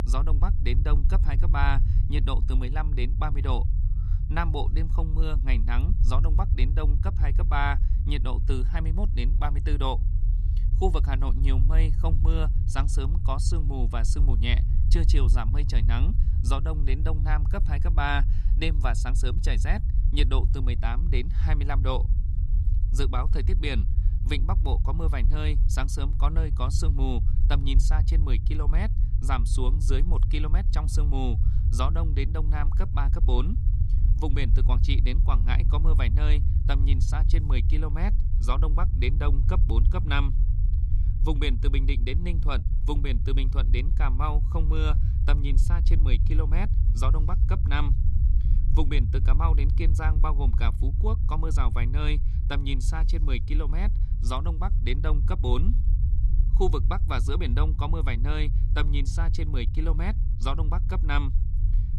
gió đông bắc đến đông cấp 2 cấp 3, nhiệt độ từ 15 đến 30 độ. Nam Bộ đêm không mưa, ngày nắng, gió đông bắc đến đông cấp 2 cấp 3, nhiệt độ từ 21 đến 34 độ khu vực hà nội nhiều mây không mưa sáng sớm có sương mù và sương mù nhẹ trưa chiều giảm mây trời nắng gió đông đến đông nam cấp 2 cấp 3 đêm và sáng sớm trời rét nhiệt độ từ 18 đến 25 độ dự báo thời tiết biển vịnh bắc bộ có mưa vài nơi sáng sớm có nơi có sương mù tầm nhìn xa trên 10 km giảm xuống dưới 1 km trong sương mù gió đông đến đông nam cấp 3 cấp 4 Vùng biển từ Quảng Trị đến Quảng Ngãi có mưa vài nơi, tầm nhìn xa trên 10 km, gió đông bắc đến đông cấp 4 cấp 5. Vùng biển từ Bình Định đến Ninh Thuận, vùng biển từ Bình Thuận đến Cà Mau không mưa, tầm nhìn xa trên 10 km, gió đông bắc cấp 5. Vùng biển từ Cà Mau đến Kiên Giang bao gồm cả Phú Quốc có mưa rào vài nơi, tầm nhìn xa trên 10 km, gió đông bắc đến đông cấp 4. Khu vực Bắc và giữa biển Đông có mưa vài nơi, tầm nhìn xa trên 10 km, gió đông bắc cấp 5.